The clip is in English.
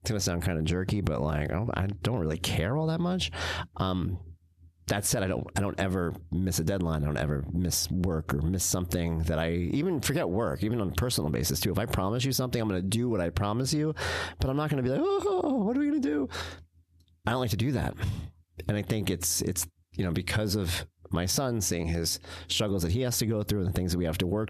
it's gonna sound kind of jerky, but like I don't, I don't really care all that much. Um, That said, I don't. I don't ever miss a deadline. I don't ever miss work or miss something that I even forget work, even on a personal basis too. If I promise you something, I'm gonna do what I promise you. But I'm not gonna be like, oh, what are we gonna do? I don't like to do that, and I think it's it's you know because of. My son, seeing his struggles that he has to go through and the things that we have to work